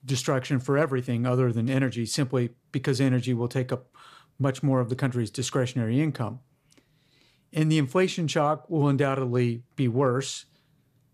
destruction for everything other than energy, simply because energy will take up much more of the country's discretionary income, and the inflation shock will undoubtedly be worse,